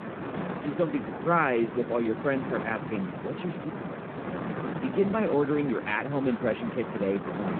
just don't be surprised if all your friends start asking what's your secret begin by ordering your at-home impression kit today for only